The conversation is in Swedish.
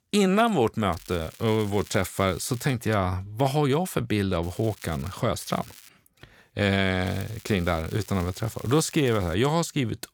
Innan vårt möte och vår träffar så tänkte jag, vad har jag för bild av Håkan Sjöstrand? Eh, kring där utan att ha träffat. Då skrev jag så här, jag har skrivit